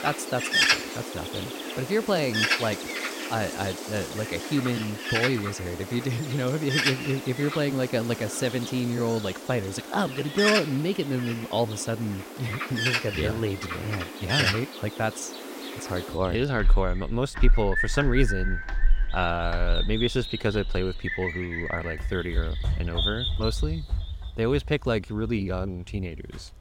that's that's nothing. That's nothing. But if you're playing like, a I, I, uh, like a human boy wizard if you do you know if you, if, you, if you're playing like a like a 17 year old like fighters like oh, i'm gonna go out and make it and then all of a sudden you're, you're like a middle-aged yeah. man yeah right yeah. like that's that's hardcore it is hardcore most people for some reason uh maybe it's just because i play with people who are like 30 or and over mostly they always pick like really young teenagers